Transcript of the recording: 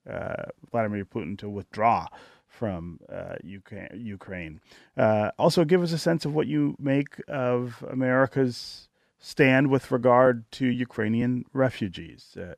uh, Vladimir Putin to withdraw from uh, UK- Ukraine? Uh, also, give us a sense of what you make of America's. Stand with regard to Ukrainian refugees?